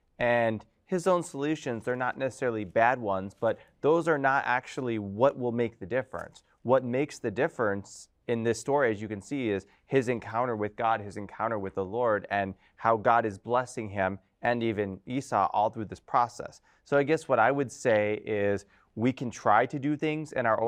And his own solutions, they're not necessarily bad ones, but those are not actually what will make the difference. What makes the difference in this story, as you can see, is his encounter with God, his encounter with the Lord, and how God is blessing him and even Esau all through this process. So I guess what I would say is we can try to do things in our